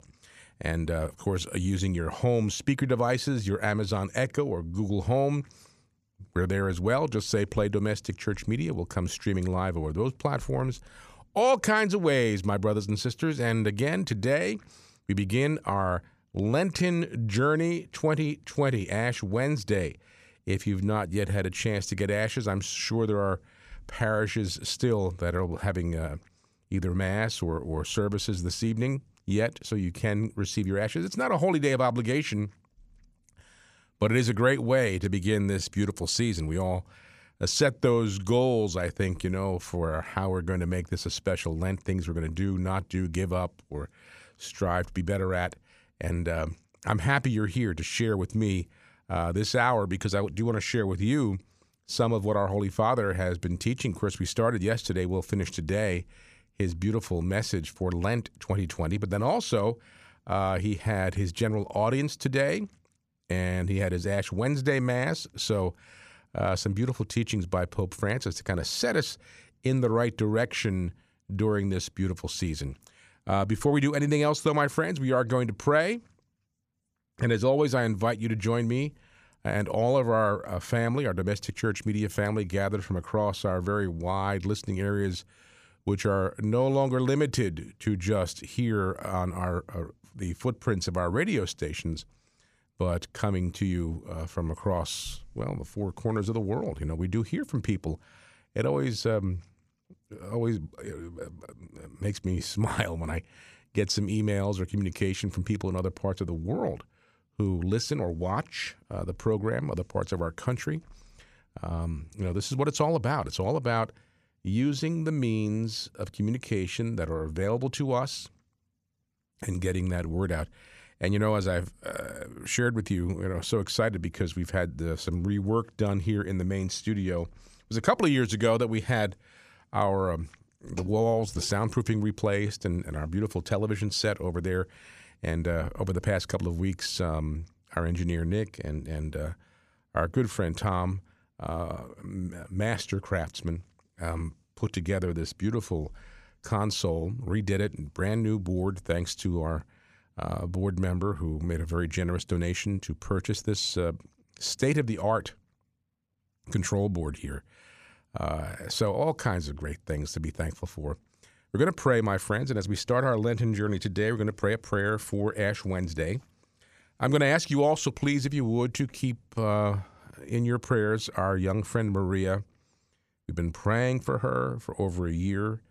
And uh, of course, uh, using your home speaker devices, your Amazon Echo or Google Home, we're there as well. Just say play domestic church media. We'll come streaming live over those platforms. All kinds of ways, my brothers and sisters. And again, today we begin our Lenten journey 2020, Ash Wednesday. If you've not yet had a chance to get ashes, I'm sure there are parishes still that are having uh, either Mass or, or services this evening. Yet, so you can receive your ashes. It's not a holy day of obligation, but it is a great way to begin this beautiful season. We all set those goals, I think, you know, for how we're going to make this a special Lent, things we're going to do, not do, give up, or strive to be better at. And uh, I'm happy you're here to share with me uh, this hour because I do want to share with you some of what our Holy Father has been teaching. Of course, we started yesterday, we'll finish today. His beautiful message for Lent 2020, but then also uh, he had his general audience today and he had his Ash Wednesday Mass. So, uh, some beautiful teachings by Pope Francis to kind of set us in the right direction during this beautiful season. Uh, before we do anything else, though, my friends, we are going to pray. And as always, I invite you to join me and all of our uh, family, our domestic church media family gathered from across our very wide listening areas. Which are no longer limited to just here on our uh, the footprints of our radio stations, but coming to you uh, from across well the four corners of the world. You know we do hear from people. It always um, always makes me smile when I get some emails or communication from people in other parts of the world who listen or watch uh, the program. Other parts of our country. Um, you know this is what it's all about. It's all about using the means of communication that are available to us and getting that word out and you know as i've uh, shared with you you know so excited because we've had the, some rework done here in the main studio it was a couple of years ago that we had our um, the walls the soundproofing replaced and, and our beautiful television set over there and uh, over the past couple of weeks um, our engineer nick and and uh, our good friend tom uh, master craftsman um, put together this beautiful console, redid it, brand new board, thanks to our uh, board member who made a very generous donation to purchase this uh, state-of-the-art control board here. Uh, so all kinds of great things to be thankful for. we're going to pray, my friends, and as we start our lenten journey today, we're going to pray a prayer for ash wednesday. i'm going to ask you also, please, if you would to keep uh, in your prayers our young friend maria. We've been praying for her for over a year,